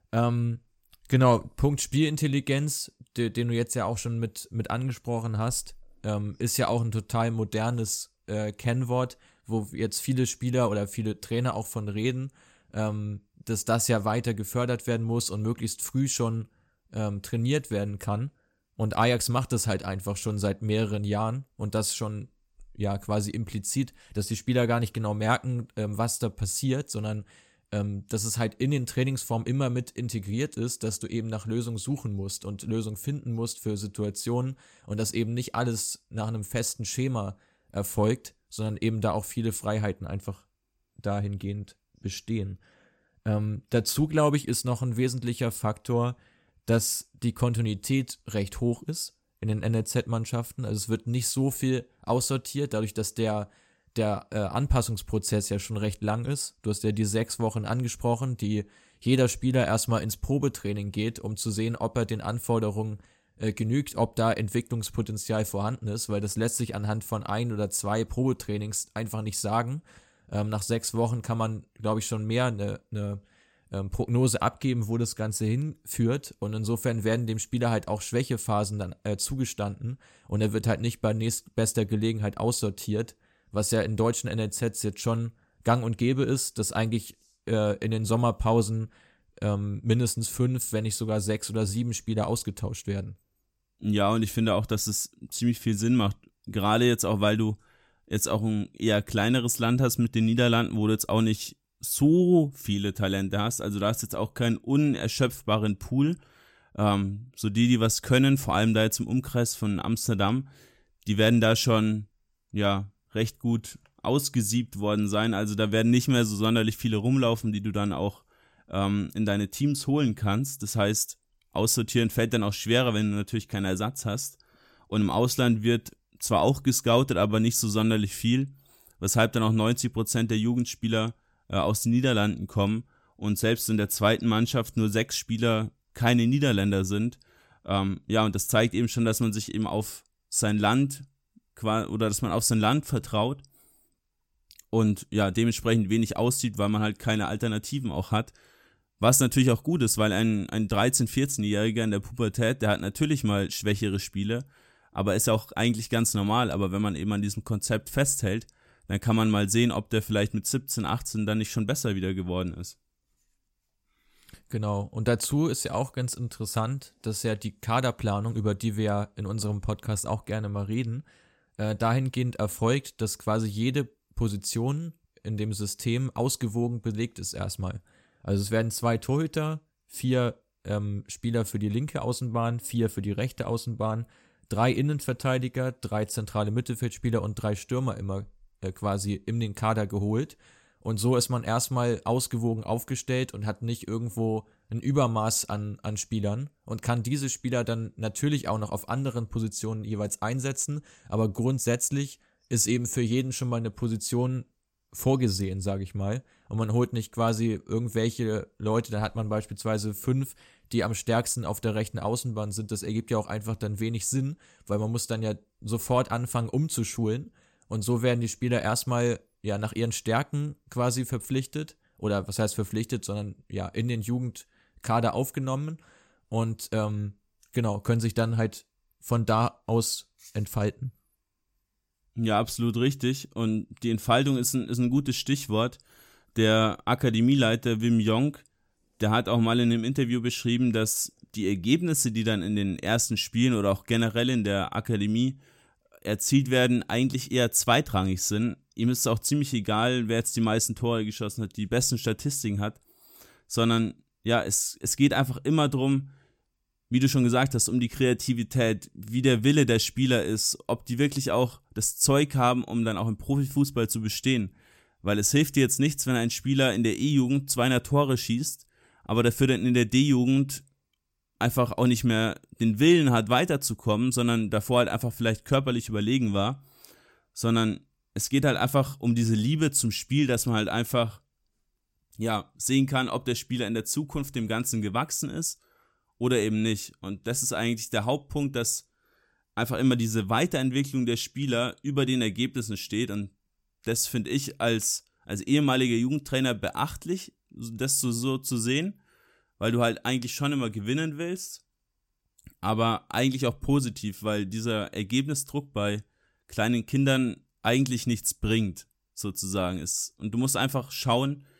genau, Punkt Spielintelligenz, de, den du jetzt ja auch schon mit, mit angesprochen hast, ähm, ist ja auch ein total modernes äh, Kennwort, wo jetzt viele Spieler oder viele Trainer auch von reden, ähm, dass das ja weiter gefördert werden muss und möglichst früh schon ähm, trainiert werden kann. Und Ajax macht das halt einfach schon seit mehreren Jahren und das schon. Ja, quasi implizit, dass die Spieler gar nicht genau merken, äh, was da passiert, sondern ähm, dass es halt in den Trainingsformen immer mit integriert ist, dass du eben nach Lösungen suchen musst und Lösungen finden musst für Situationen und dass eben nicht alles nach einem festen Schema erfolgt, sondern eben da auch viele Freiheiten einfach dahingehend bestehen. Ähm, dazu, glaube ich, ist noch ein wesentlicher Faktor, dass die Kontinuität recht hoch ist in den NLZ-Mannschaften. Also es wird nicht so viel aussortiert. Dadurch, dass der der äh, Anpassungsprozess ja schon recht lang ist, du hast ja die sechs Wochen angesprochen, die jeder Spieler erstmal ins Probetraining geht, um zu sehen, ob er den Anforderungen äh, genügt, ob da Entwicklungspotenzial vorhanden ist, weil das lässt sich anhand von ein oder zwei Probetrainings einfach nicht sagen. Ähm, nach sechs Wochen kann man, glaube ich, schon mehr eine, eine Prognose abgeben, wo das Ganze hinführt und insofern werden dem Spieler halt auch Schwächephasen dann äh, zugestanden und er wird halt nicht bei nächst, bester Gelegenheit aussortiert, was ja in deutschen NLZs jetzt schon gang und gäbe ist, dass eigentlich äh, in den Sommerpausen ähm, mindestens fünf, wenn nicht sogar sechs oder sieben Spieler ausgetauscht werden. Ja und ich finde auch, dass es ziemlich viel Sinn macht, gerade jetzt auch, weil du jetzt auch ein eher kleineres Land hast mit den Niederlanden, wo du jetzt auch nicht so viele Talente hast, also da hast du jetzt auch keinen unerschöpfbaren Pool, ähm, so die, die was können, vor allem da jetzt im Umkreis von Amsterdam, die werden da schon ja recht gut ausgesiebt worden sein, also da werden nicht mehr so sonderlich viele rumlaufen, die du dann auch ähm, in deine Teams holen kannst, das heißt aussortieren fällt dann auch schwerer, wenn du natürlich keinen Ersatz hast und im Ausland wird zwar auch gescoutet, aber nicht so sonderlich viel, weshalb dann auch 90% der Jugendspieler aus den Niederlanden kommen und selbst in der zweiten Mannschaft nur sechs Spieler keine Niederländer sind. Ähm, ja, und das zeigt eben schon, dass man sich eben auf sein Land, oder dass man auf sein Land vertraut und ja, dementsprechend wenig aussieht, weil man halt keine Alternativen auch hat, was natürlich auch gut ist, weil ein, ein 13-, 14-Jähriger in der Pubertät, der hat natürlich mal schwächere Spiele, aber ist auch eigentlich ganz normal, aber wenn man eben an diesem Konzept festhält, dann kann man mal sehen, ob der vielleicht mit 17, 18 dann nicht schon besser wieder geworden ist. Genau. Und dazu ist ja auch ganz interessant, dass ja die Kaderplanung, über die wir ja in unserem Podcast auch gerne mal reden, äh, dahingehend erfolgt, dass quasi jede Position in dem System ausgewogen belegt ist erstmal. Also es werden zwei Torhüter, vier ähm, Spieler für die linke Außenbahn, vier für die rechte Außenbahn, drei Innenverteidiger, drei zentrale Mittelfeldspieler und drei Stürmer immer quasi in den Kader geholt. Und so ist man erstmal ausgewogen aufgestellt und hat nicht irgendwo ein Übermaß an, an Spielern und kann diese Spieler dann natürlich auch noch auf anderen Positionen jeweils einsetzen. Aber grundsätzlich ist eben für jeden schon mal eine Position vorgesehen, sage ich mal. Und man holt nicht quasi irgendwelche Leute, da hat man beispielsweise fünf, die am stärksten auf der rechten Außenbahn sind. Das ergibt ja auch einfach dann wenig Sinn, weil man muss dann ja sofort anfangen, umzuschulen und so werden die Spieler erstmal ja nach ihren Stärken quasi verpflichtet oder was heißt verpflichtet sondern ja in den Jugendkader aufgenommen und ähm, genau können sich dann halt von da aus entfalten ja absolut richtig und die Entfaltung ist ein ist ein gutes Stichwort der Akademieleiter Wim Jong der hat auch mal in dem Interview beschrieben dass die Ergebnisse die dann in den ersten Spielen oder auch generell in der Akademie erzielt werden, eigentlich eher zweitrangig sind. Ihm ist es auch ziemlich egal, wer jetzt die meisten Tore geschossen hat, die besten Statistiken hat. Sondern ja, es, es geht einfach immer darum, wie du schon gesagt hast, um die Kreativität, wie der Wille der Spieler ist, ob die wirklich auch das Zeug haben, um dann auch im Profifußball zu bestehen. Weil es hilft dir jetzt nichts, wenn ein Spieler in der E-Jugend 200 Tore schießt, aber dafür dann in der D-Jugend einfach auch nicht mehr den Willen hat, weiterzukommen, sondern davor halt einfach vielleicht körperlich überlegen war, sondern es geht halt einfach um diese Liebe zum Spiel, dass man halt einfach, ja, sehen kann, ob der Spieler in der Zukunft dem Ganzen gewachsen ist oder eben nicht. Und das ist eigentlich der Hauptpunkt, dass einfach immer diese Weiterentwicklung der Spieler über den Ergebnissen steht. Und das finde ich als, als ehemaliger Jugendtrainer beachtlich, das so, so zu sehen weil du halt eigentlich schon immer gewinnen willst, aber eigentlich auch positiv, weil dieser Ergebnisdruck bei kleinen Kindern eigentlich nichts bringt, sozusagen ist. Und du musst einfach schauen,